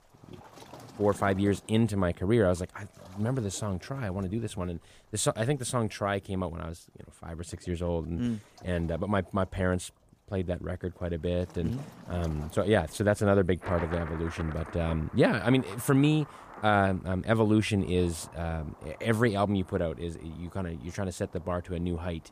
four or five years into my career, I was like, I remember this song Try. I want to do this one. And the so- I think the song Try came out when I was, you know, five or six years old. And, mm. and uh, But my, my parents played that record quite a bit. And mm-hmm. um, so, yeah, so that's another big part of the evolution. But um, yeah, I mean, for me, um, um, Evolution is um, every album you put out is you kinda you're trying to set the bar to a new height.